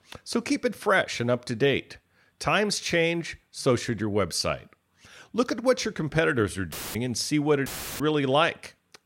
So keep it fresh and up to date. Times change, so should your website. Look at what your competitors are doing and see what it really like